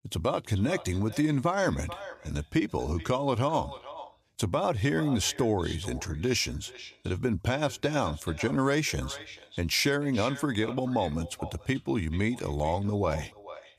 It's about connecting with the environment and the people who call it home. It's about hearing the stories and traditions that have been passed down for generations and sharing unforgettable moments with the people you meet along the way.